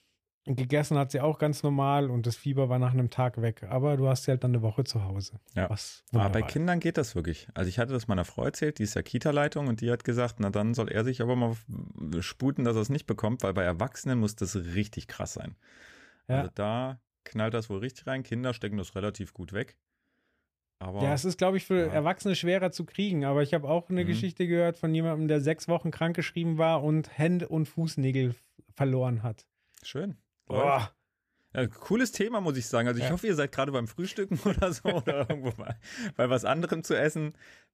Und gegessen hat sie auch ganz normal und das Fieber war nach einem Tag weg. Aber du hast sie halt dann eine Woche zu Hause. Ja, aber ja, bei Kindern geht das wirklich. Also ich hatte das meiner Frau erzählt, die ist ja Kita-Leitung und die hat gesagt, na dann soll er sich aber mal sputen, dass er es nicht bekommt, weil bei Erwachsenen muss das richtig krass sein. Ja. Also da knallt das wohl richtig rein. Kinder stecken das relativ gut weg. Aber, ja, es ist, glaube ich, für ja. Erwachsene schwerer zu kriegen. Aber ich habe auch eine mhm. Geschichte gehört von jemandem, der sechs Wochen krank geschrieben war und Hände und Fußnägel verloren hat. Schön. Wow. Boah. Ja, cooles Thema, muss ich sagen. Also ich ja. hoffe, ihr seid gerade beim Frühstücken oder so oder irgendwo mal bei, bei was anderem zu essen.